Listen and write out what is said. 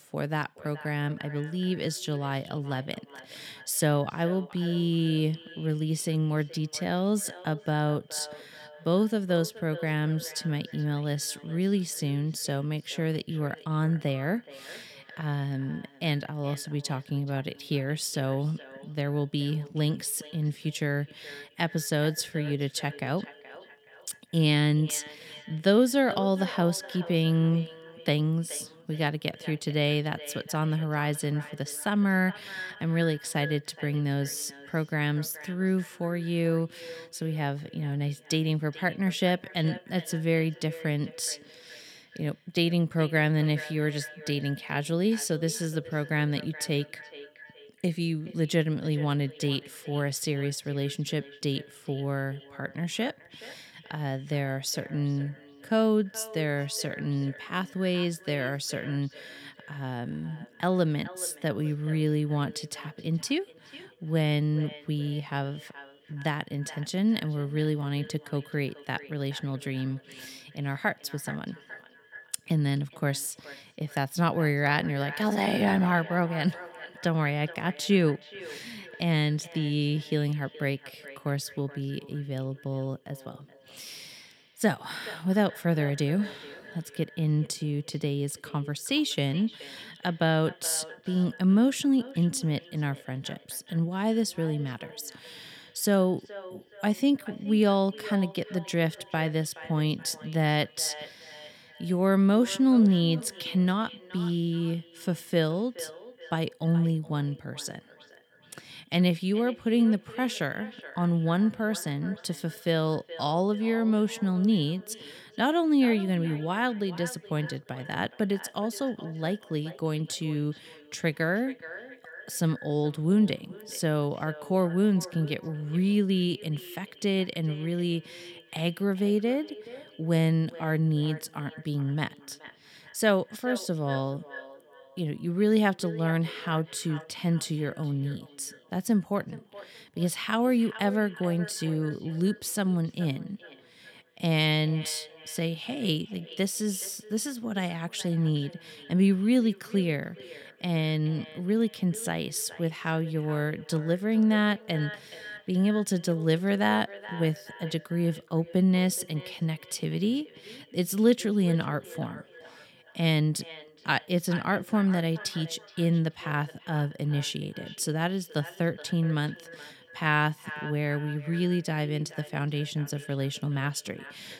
for that program, I believe, is July 11th. So, I will be releasing more details about both of those programs to my email list really soon. So, make sure that you are on there. Um, and I'll also be talking about it here. So, there will be links in future episodes for you to check out. And those are all the housekeeping things we got to get through today. That's what's on the horizon for the summer. I'm really excited to bring those programs through for you. So we have, you know, a nice dating for partnership. And that's a very different, you know, dating program than if you were just dating casually. So this is the program that you take. If you legitimately want to date for a serious relationship date for partnership uh, there are certain codes there are certain pathways there are certain um, elements that we really want to tap into when we have that intention and we're really wanting to co-create that relational dream in our hearts with someone and then of course if that's not where you're at and you're like hey I'm heartbroken. Don't worry, I got you. And the Healing Heartbreak course will be available as well. So, without further ado, let's get into today's conversation about being emotionally intimate in our friendships and why this really matters. So, I think we all kind of get the drift by this point that your emotional needs cannot be fulfilled. By only one person. And if you are putting the pressure on one person to fulfill all of your emotional needs, not only are you going to be wildly disappointed by that, but it's also likely going to trigger some old wounding. So our core wounds can get really infected and really aggravated when our needs aren't being met. So, first of all, you know you really have to learn how to tend to your own needs that's important because how are you ever going to loop someone in and say hey like this is this is what i actually need and be really clear and really concise with how you're delivering that and being able to deliver that with a degree of openness and connectivity it's literally an art form and uh, it's an art form that I teach in the path of initiated. So, that is the 13 month path where we really dive into the foundations of relational mastery